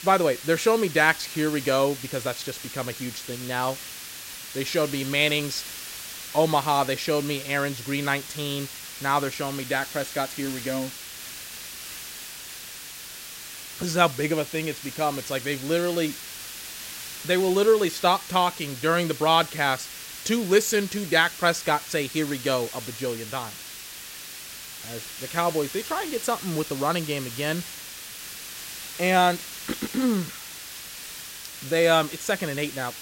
by the way they're showing me Dak's Here we go because that's just become a huge thing now. They showed me Manning's Omaha. They showed me Aaron's Green nineteen. Now they're showing me Dak Prescott's. Here we go. This is how big of a thing it's become. It's like they've literally. They will literally stop talking during the broadcast to listen to Dak Prescott say, Here we go, a bajillion times. As the Cowboys, they try and get something with the running game again. And they um it's second and eight now.